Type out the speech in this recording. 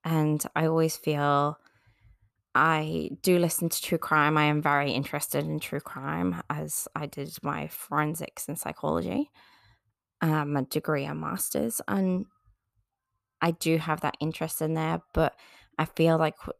and I always feel I do listen to true crime. I am very interested in true crime, as I did my forensics and psychology, um, a degree and masters. And I do have that interest in there, but I feel like